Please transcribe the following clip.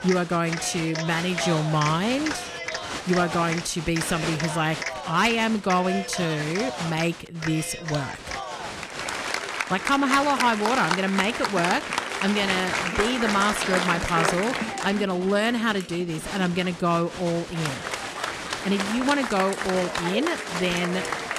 You are going to manage your mind. You are going to be somebody who's like, I am going to make this work. Like, come hell or high water, I'm going to make it work. I'm going to be the master of my puzzle. I'm going to learn how to do this and I'm going to go all in. And if you want to go all in, then